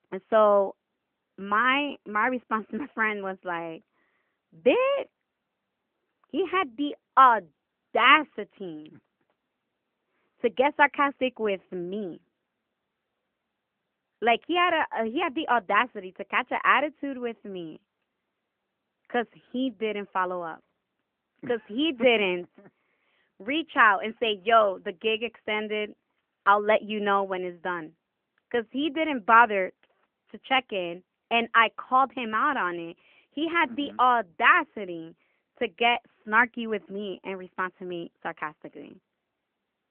And so my my response to my friend was like, bit, he had the audacity to get sarcastic with me. Like he had a, a he had the audacity to catch an attitude with me because he didn't follow up. Cause he didn't. Reach out and say, Yo, the gig extended. I'll let you know when it's done. Because he didn't bother to check in and I called him out on it. He had mm-hmm. the audacity to get snarky with me and respond to me sarcastically.